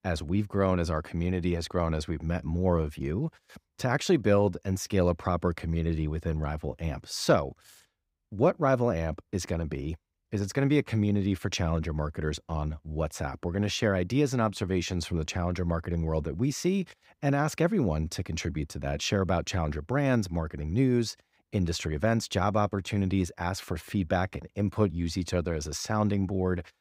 as we've grown as our community has grown as we've met more of you to actually build and scale a proper community within rival amp so what rival amp is going to be is it's going to be a community for challenger marketers on whatsapp we're going to share ideas and observations from the challenger marketing world that we see and ask everyone to contribute to that share about challenger brands marketing news Industry events, job opportunities, ask for feedback and input, use each other as a sounding board.